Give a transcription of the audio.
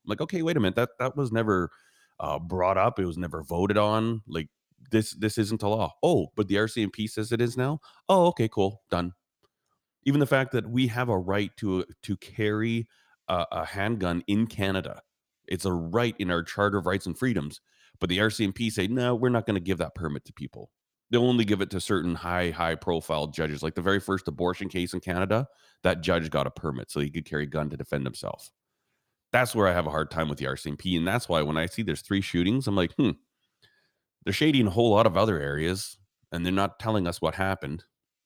like okay wait a minute that that was never uh, brought up it was never voted on like this, this isn't a law. Oh, but the RCMP says it is now. Oh, okay, cool. Done. Even the fact that we have a right to, to carry a, a handgun in Canada, it's a right in our charter of rights and freedoms, but the RCMP say, no, we're not going to give that permit to people. They'll only give it to certain high, high profile judges. Like the very first abortion case in Canada, that judge got a permit so he could carry a gun to defend himself. That's where I have a hard time with the RCMP. And that's why when I see there's three shootings, I'm like, Hmm, they're shading a whole lot of other areas and they're not telling us what happened.